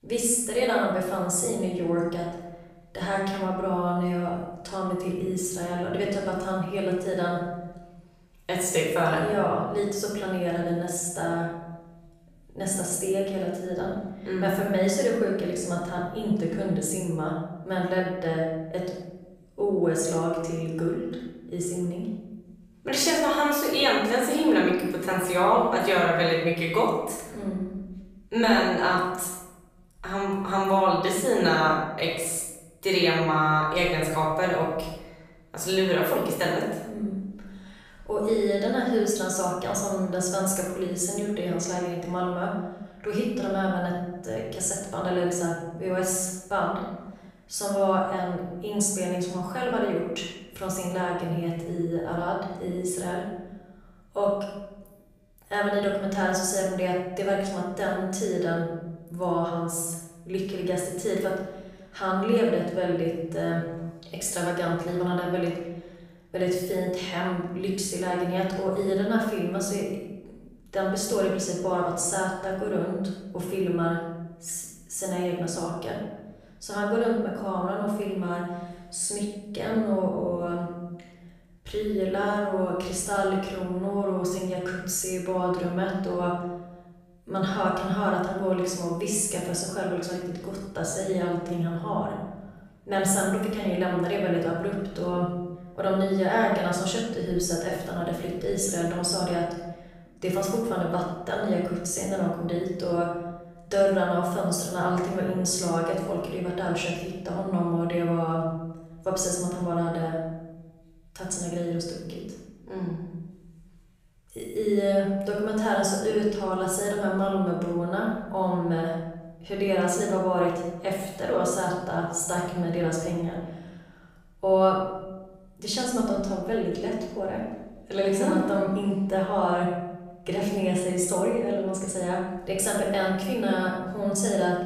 visste redan han befann sig i New York att det här kan vara bra när jag tar mig till Israel. Det vet typ att han hela tiden... Ett steg före. Ja, lite så planerade nästa, nästa steg hela tiden. Mm. Men för mig så är det sjuka liksom att han inte kunde simma men ledde ett os slag till guld i simning. Men det känns som att han har så, egentligen så himla mycket potential att göra väldigt mycket gott, mm. men att han, han valde sina extrema egenskaper och alltså, lura folk istället. Mm. Och i den här husransaken som den svenska polisen gjorde i hans lägenhet i Malmö. Då hittar de även ett eh, kassettband eller så VHS-band som var en inspelning som han själv hade gjort från sin lägenhet i Arad i Israel. Och även i dokumentären så säger de det att det verkar som att den tiden var hans lyckligaste tid, för att han levde ett väldigt extravagant liv. Han hade en väldigt, väldigt fint hem, lyxig lägenhet. Och I den här filmen så är, den består den i princip bara av att Z går runt och filmar sina egna saker. Så han går runt med kameran och filmar smycken och, och prylar och kristallkronor och sin jacuzzi i badrummet. Och man hör, kan höra att han går liksom och viskar för sig själv och liksom riktigt gottar sig i allting han har. Men sen då fick han ju lämna det väldigt abrupt. Och, och De nya ägarna som köpte huset efter att han flyttat Israel de sa det att det fanns fortfarande vatten i jacuzzin när de kom dit. Och Dörrarna och fönstren allting var inslaget. Folk hade ju varit där och försökt hitta honom. och Det var, det var precis som att han bara hade tagit sina grejer och stuckit. Mm. I dokumentären så uttalar sig de här Malmöborna om hur deras liv har varit efter att Z stack med deras pengar. Och Det känns som att de tar väldigt lätt på det. Eller liksom mm-hmm. Att de inte har grävt ner sig i sorg, eller vad man ska säga. Det är exempel en kvinna hon säger att